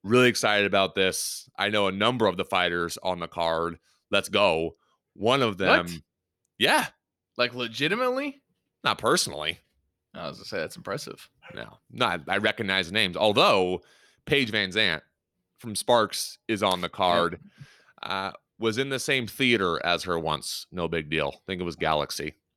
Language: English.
Really excited about this. I know a number of the fighters on the card. Let's go. One of them. What? Yeah. Like legitimately. Not personally. I was gonna say that's impressive. No, yeah. No, I, I recognize the names. Although Paige Van Zant from Sparks is on the card, uh, was in the same theater as her once. No big deal. I think it was Galaxy.